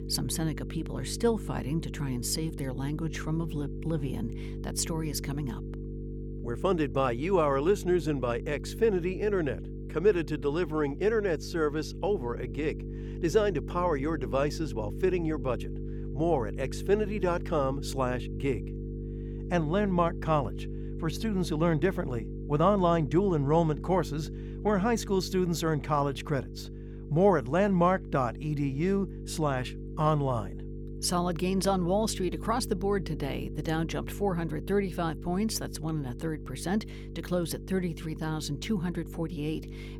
Some Seneca people are still fighting to try and save their language from oblivion. That story is coming up. We're funded by you, our listeners, and by Xfinity Internet, committed to delivering internet service over a gig, designed to power your devices while fitting your budget. More at xfinitycom gig. And Landmark College for students who learn differently with online dual enrollment courses, where high school students earn college credits. More at landmark.edu/online. slash Solid gains on Wall Street across the board today. The Dow jumped 435 points, that's one and a third percent, to close at 33,248. hundred